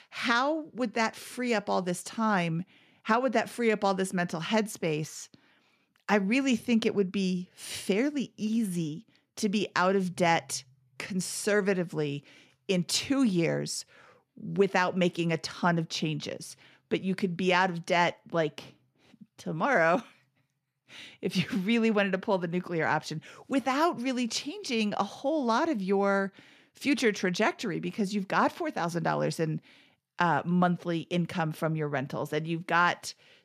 how would that free up all this time how would that free up all this mental headspace i really think it would be fairly easy to be out of debt Conservatively in two years without making a ton of changes, but you could be out of debt like tomorrow if you really wanted to pull the nuclear option without really changing a whole lot of your future trajectory because you've got four thousand dollars in uh monthly income from your rentals and you've got